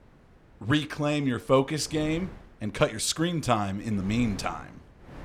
reclaim your focus game and cut your screen time in the meantime?